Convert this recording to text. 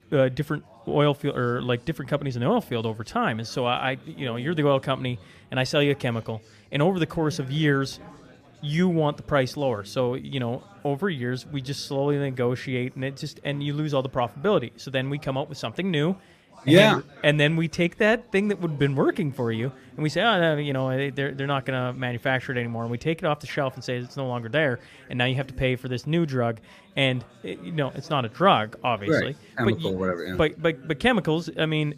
different oil field or like different companies in the oil field over time? And so I, I, you know, you're the oil company, and I sell you a chemical, and over the course of years you want the price lower so you know over years we just slowly negotiate and it just and you lose all the profitability so then we come up with something new and, yeah and then we take that thing that would have been working for you and we say oh no, you know they're they're not going to manufacture it anymore and we take it off the shelf and say it's no longer there and now you have to pay for this new drug and you know it's not a drug obviously right. Chemical but, whatever, yeah. but but but chemicals i mean